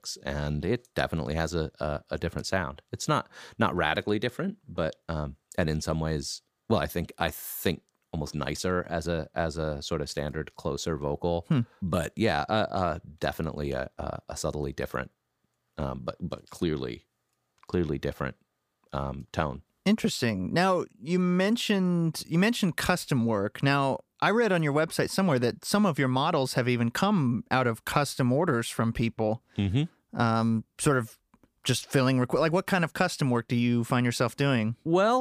and it definitely has a, a, a different sound. It's not not radically different, but um, and in some ways, well, I think I think. Almost nicer as a as a sort of standard closer vocal, hmm. but yeah, uh, uh, definitely a, a, a subtly different, um, but but clearly, clearly different um, tone. Interesting. Now you mentioned you mentioned custom work. Now I read on your website somewhere that some of your models have even come out of custom orders from people. Mm-hmm. Um, sort of just filling requ- like what kind of custom work do you find yourself doing? Well,